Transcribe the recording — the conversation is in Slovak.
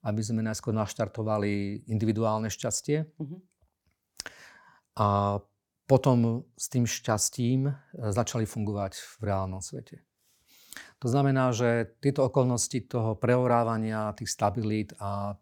aby sme najskôr naštartovali individuálne šťastie uh-huh. a potom s tým šťastím začali fungovať v reálnom svete. To znamená, že tieto okolnosti toho preorávania, tých stabilít a